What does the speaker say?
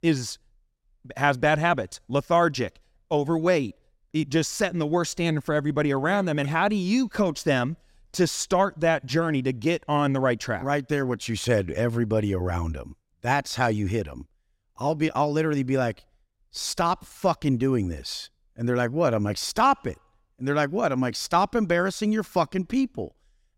is has bad habits, lethargic, overweight, just setting the worst standard for everybody around them, and how do you coach them to start that journey to get on the right track? Right there, what you said. Everybody around them. That's how you hit them. I'll be, I'll literally be like, stop fucking doing this and they're like what i'm like stop it and they're like what i'm like stop embarrassing your fucking people